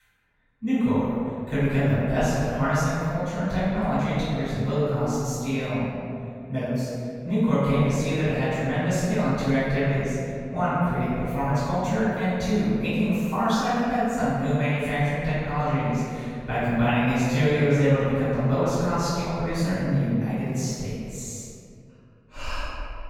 Nucor could become the best at harnessing culture and technology to produce a low cost steel notes Nucor came to see that it had tremendous skill in two activities one creating a performance culture and two making far-sighted bets on new manufacturing technologies by combining these two it was able to become the lowest cost steel producer in the united states